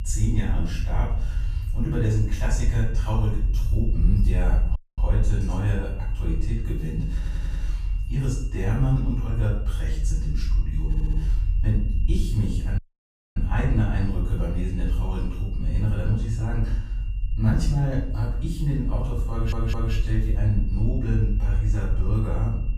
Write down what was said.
zehn Jahren starb, und über dessen Klassiker Traurige Tropen, der heute neue Aktualität gewinnt. Iris Dermann und Oliver Precht sind im Studio. Wenn ich mich an eigene Eindrücke beim Lesen der Traurigen Tropen erinnere, dann muss ich sagen, manchmal habe ich mir den Autor vorgestellt wie einen noblen Pariser Bürger.